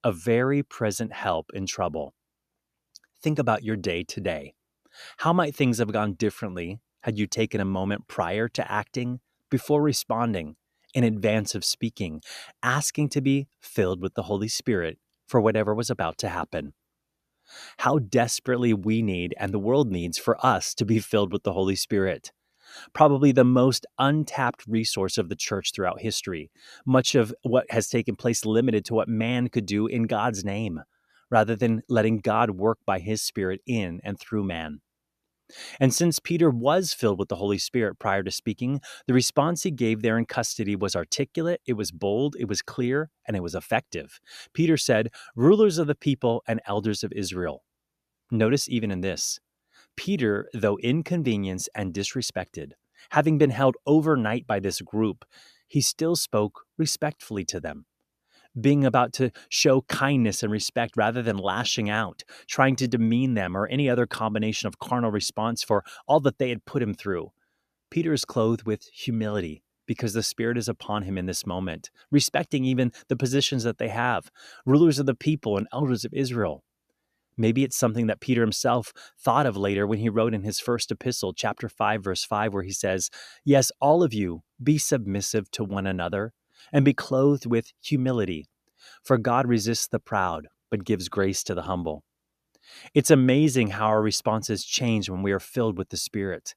a very present help in trouble. Think about your day today. How might things have gone differently had you taken a moment prior to acting, before responding, in advance of speaking, asking to be filled with the Holy Spirit for whatever was about to happen? How desperately we need and the world needs for us to be filled with the Holy Spirit. Probably the most untapped resource of the church throughout history. Much of what has taken place limited to what man could do in God's name, rather than letting God work by his Spirit in and through man. And since Peter was filled with the Holy Spirit prior to speaking, the response he gave there in custody was articulate, it was bold, it was clear, and it was effective. Peter said, Rulers of the people and elders of Israel. Notice even in this, Peter, though inconvenienced and disrespected, having been held overnight by this group, he still spoke respectfully to them. Being about to show kindness and respect rather than lashing out, trying to demean them, or any other combination of carnal response for all that they had put him through, Peter is clothed with humility because the Spirit is upon him in this moment, respecting even the positions that they have, rulers of the people and elders of Israel. Maybe it's something that Peter himself thought of later when he wrote in his first epistle, chapter 5, verse 5, where he says, Yes, all of you, be submissive to one another and be clothed with humility, for God resists the proud, but gives grace to the humble. It's amazing how our responses change when we are filled with the Spirit.